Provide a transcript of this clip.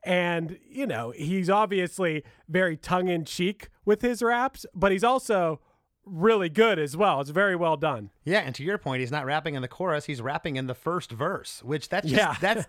And, you know, he's obviously very tongue in cheek with his raps, but he's also really good as well it's very well done yeah and to your point he's not rapping in the chorus he's rapping in the first verse which that's just, yeah.